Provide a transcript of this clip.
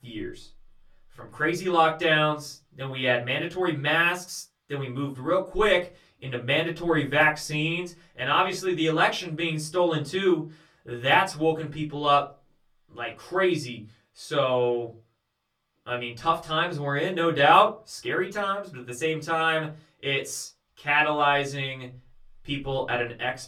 years. From crazy lockdowns, then we had mandatory masks, then we moved real quick into mandatory vaccines, and obviously the election being stolen too, that's woken people up like crazy. So. I mean, tough times we're in, no doubt. Scary times, but at the same time, it's catalyzing people at an